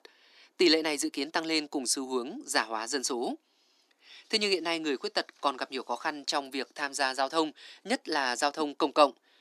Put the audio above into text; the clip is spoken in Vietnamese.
Tỷ lệ này dự kiến tăng lên cùng xu hướng giả hóa dân số. Thế nhưng hiện nay người khuyết tật còn gặp nhiều khó khăn trong việc tham gia giao thông, nhất là giao thông công cộng.